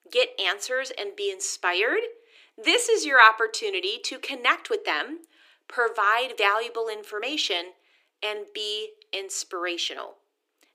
get answers, and be inspired, this is your opportunity to connect with them, provide valuable information, and be inspirational.